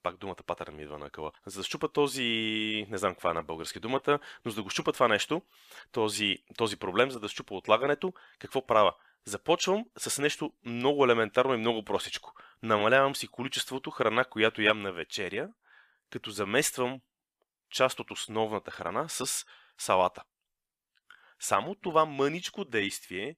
пак думата патърн ми идва на за да щупа този, не знам каква е на български думата, но за да го щупа това нещо, този, този проблем, за да щупа отлагането, какво права? Започвам с нещо много елементарно и много простичко. Намалявам си количеството храна, която ям на вечеря, като замествам част от основната храна с салата. Само това мъничко действие